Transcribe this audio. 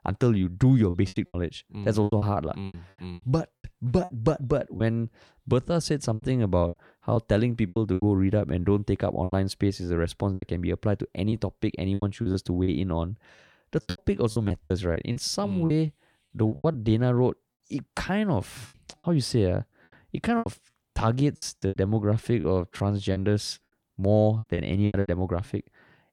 until you do your basic knowledge. Mm. That's also hard. Mm. Mm. But, but, but, but, when Bertha said something about how telling people to go read up and don't take up online space is a response that can be applied to any topic anyone chooses to weigh in on, the topic also matters, right? In some mm. way, the what Dana wrote, it kind of, how you say, uh, it kind of targets the demographic of transgenders more than any other demographic